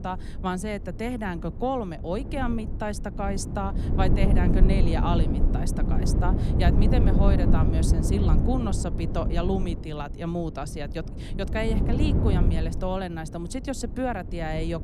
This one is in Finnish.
vaan se, että tehdäänkö kolme oikean mittaista kaistaa vai tehdäänkö neljä alimittaista kaistaa ja että miten me hoidetaan myös sen sillan kunnossapito ja lumitilat ja muut asiat, jotka ei ehkä liikkuu mielestä on olennaista, mutta sitten jos se pyörätie ei